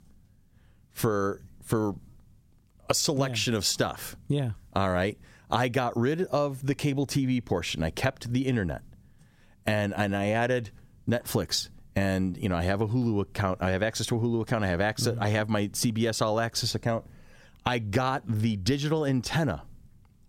for for a selection yeah. of stuff yeah all right I got rid of the cable TV portion I kept the internet and and I added Netflix and you know, I have a Hulu account. I have access to a Hulu account, I have access. Mm-hmm. I have my CBS All Access account. I got the digital antenna